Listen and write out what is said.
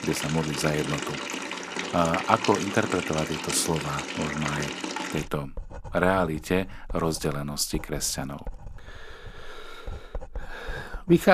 kde sa modlí za jednotu. A ako interpretovať tieto slova možno aj v tejto realite rozdelenosti kresťanov?